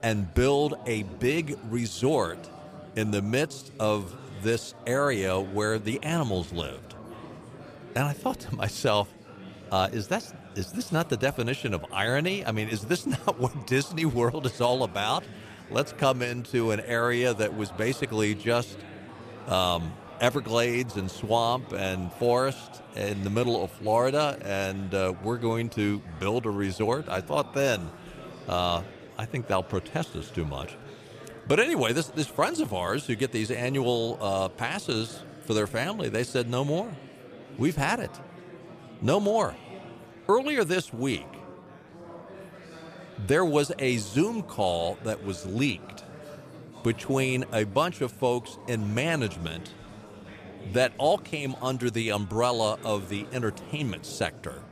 and build a big resort in the midst of this area where the animals lived and i thought to myself uh, is, this, is this not the definition of irony? i mean, is this not what disney world is all about? let's come into an area that was basically just um, everglades and swamp and forest in the middle of florida, and uh, we're going to build a resort. i thought then, uh, i think they'll protest us too much. but anyway, these this friends of ours who get these annual uh, passes for their family, they said no more. we've had it. no more earlier this week there was a zoom call that was leaked between a bunch of folks in management that all came under the umbrella of the entertainment sector